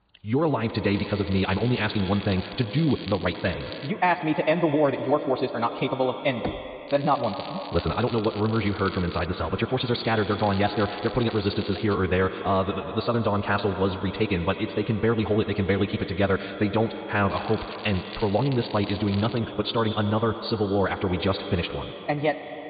You're alive today because of me. I'm only asking one thing to do the right thing. You ask me to end the war that your forces are not capable of ending that is not one thing. Listen, I don't know what rumors you've heard from inside the cell, but your forces are scattered, they're gone. Yes, they're they're putting up resistances here or there. Uh the, the the Southern Dawn Castle was retaken, but it's they can barely hold it. They can barely keep it together. They don't have a hope and prolonging this fight is doing nothing but starting another civil war after we just finished one. And yet